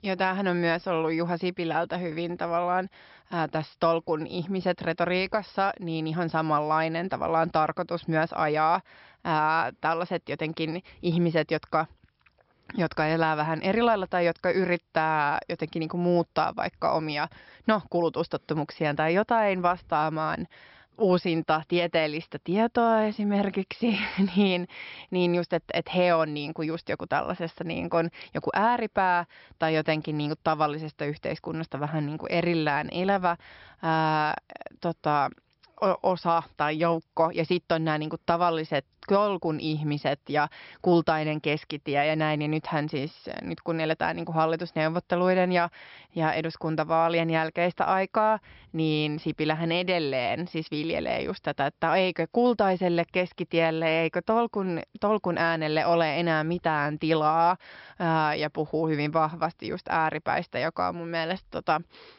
Joo, tämähän on myös ollut Juha Sipilältä hyvin tavallaan ää, tässä tolkun ihmiset retoriikassa, niin ihan samanlainen tavallaan tarkoitus myös ajaa ää, tällaiset jotenkin ihmiset, jotka jotka elää vähän erilailla tai jotka yrittää jotenkin niin muuttaa vaikka omia no, kulutustottumuksiaan tai jotain vastaamaan uusinta tieteellistä tietoa esimerkiksi, niin, niin just, että, että he on niin kuin just joku tällaisessa niin kuin joku ääripää tai jotenkin niin kuin tavallisesta yhteiskunnasta vähän niin kuin erillään elävä... Ää, tota, osa tai joukko, ja sitten on nämä niinku tavalliset tolkun ihmiset ja kultainen keskitie ja näin, ja siis nyt kun eletään niinku hallitusneuvotteluiden ja, ja eduskuntavaalien jälkeistä aikaa, niin Sipilähän edelleen siis viljelee just tätä, että eikö kultaiselle keskitielle, eikö tolkun, tolkun äänelle ole enää mitään tilaa, ää, ja puhuu hyvin vahvasti just ääripäistä, joka on mun mielestä tota